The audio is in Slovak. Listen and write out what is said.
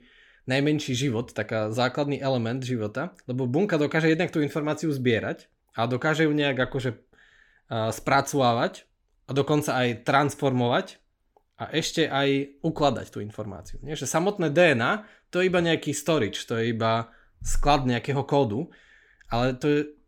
najmenší život, taká základný element života, lebo bunka dokáže jednak tú informáciu zbierať a dokáže ju nejak akože uh, spracovávať a dokonca aj transformovať a ešte aj ukladať tú informáciu. Nie? Že samotné DNA to je iba nejaký storage, to je iba sklad nejakého kódu, ale to, je,